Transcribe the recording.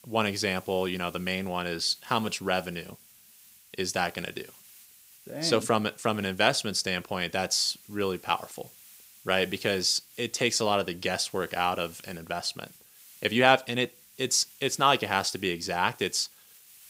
one example. You know, the main one is how much revenue is that going to do? Dang. So from from an investment standpoint, that's really powerful, right? Because it takes a lot of the guesswork out of an investment. If you have, and it it's it's not like it has to be exact. It's